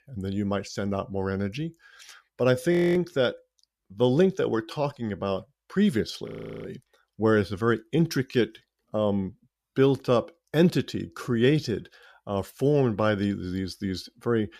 and then you might send out more energy. But I think that the link that we're talking about previously, where it's a very intricate, um, built up entity created, uh, formed by the, these, these very